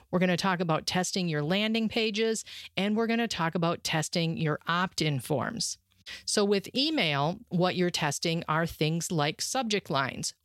we're going to talk about testing your landing pages, and we're going to talk about testing your opt in forms. So, with email, what you're testing are things like subject lines.